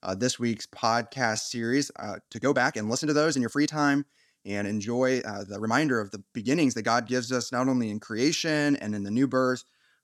this week's podcast series, uh, to go back and listen to those in your free time and enjoy uh, the reminder of the beginnings that God gives us, not only in creation and in the new birth,